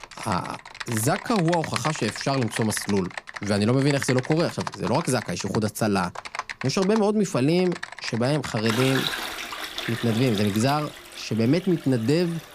זק"א הוא ההוכחה שאפשר למצוא מסלול, ואני לא מבין איך זה לא קורה. עכשיו, זה לא רק זק"א, יש איחוד הצלה, יש הרבה מאוד מפעלים שבהם חרדים מתנדבים, זה מגזר שבאמת מתנדב